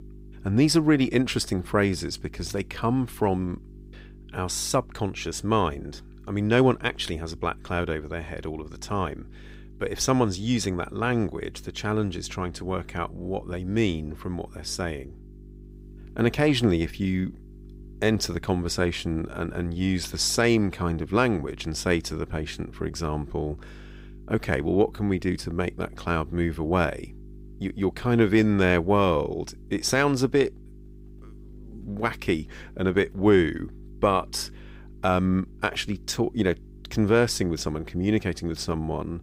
and these are really interesting phrases because they come from our subconscious mind. I mean, no one actually has a black cloud over their head all of the time. But if someone's using that language, the challenge is trying to work out what they mean from what they're saying. And occasionally, if you enter the conversation and, and use the same kind of language and say to the patient, for example, OK, well, what can we do to make that cloud move away? You, you're kind of in their world. It sounds a bit wacky and a bit woo. But um, actually ta- you know, conversing with someone, communicating with someone,